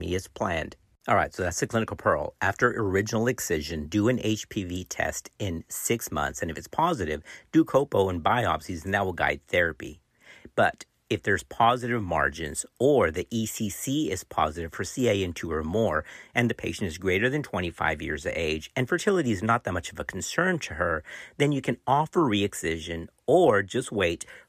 is planned alright so that's a clinical pearl after original excision do an hpv test in six months and if it's positive do copo and biopsies and that will guide therapy but if there's positive margins or the ecc is positive for ca in two or more and the patient is greater than 25 years of age and fertility is not that much of a concern to her then you can offer reexcision or just wait